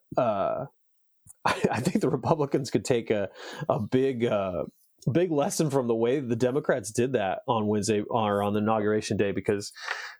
Uh, I think the Republicans could take a a big uh big lesson from the way the Democrats did that on wednesday or on the inauguration day because